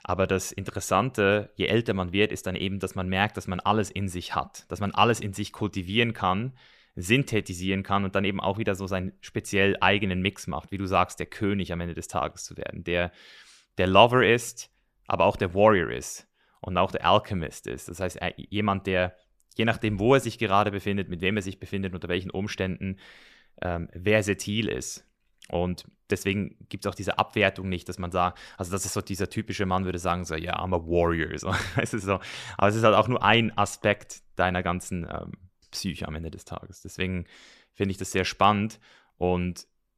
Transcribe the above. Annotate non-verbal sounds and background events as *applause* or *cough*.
Aber das Interessante, je älter man wird, ist dann eben, dass man merkt, dass man alles in sich hat, dass man alles in sich kultivieren kann, synthetisieren kann und dann eben auch wieder so seinen speziell eigenen Mix macht, wie du sagst, der König am Ende des Tages zu werden, der der Lover ist, aber auch der Warrior ist. Und auch der Alchemist ist. Das heißt, er, jemand, der, je nachdem, wo er sich gerade befindet, mit wem er sich befindet, unter welchen Umständen, versetil ähm, ist. Und deswegen gibt es auch diese Abwertung nicht, dass man sagt, da, also das ist so dieser typische Mann, würde sagen, so, ja, yeah, I'm a warrior. So. *laughs* es ist so. Aber es ist halt auch nur ein Aspekt deiner ganzen ähm, Psyche am Ende des Tages. Deswegen finde ich das sehr spannend. Und